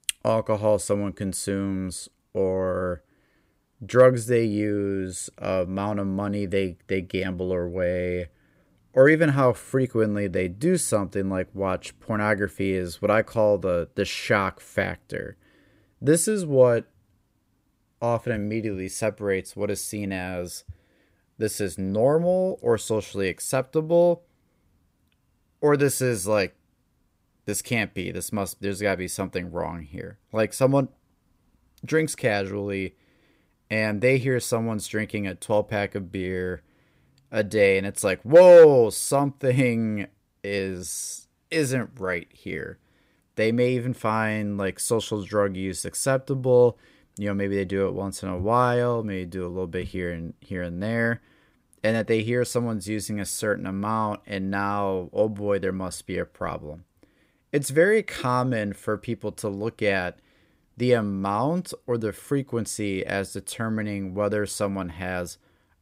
alcohol someone consumes or drugs they use, amount of money they, they gamble or weigh, or even how frequently they do something like watch pornography is what I call the, the shock factor. This is what often immediately separates what is seen as this is normal or socially acceptable or this is like this can't be this must there's got to be something wrong here like someone drinks casually and they hear someone's drinking a 12 pack of beer a day and it's like whoa something is isn't right here they may even find like social drug use acceptable you know maybe they do it once in a while maybe do a little bit here and here and there and that they hear someone's using a certain amount and now oh boy there must be a problem it's very common for people to look at the amount or the frequency as determining whether someone has